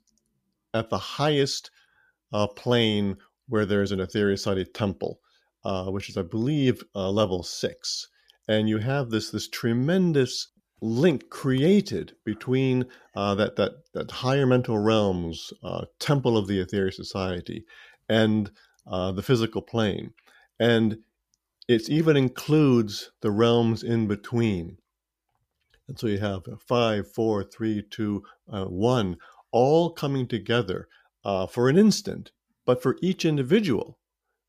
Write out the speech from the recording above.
at the highest uh, plane where there is an Ethereum Society temple, uh, which is I believe uh, level six, and you have this this tremendous link created between uh, that that that higher mental realms uh, temple of the Ethereum Society, and uh, the physical plane. And it even includes the realms in between. And so you have five, four, three, two, uh, one all coming together uh, for an instant. But for each individual,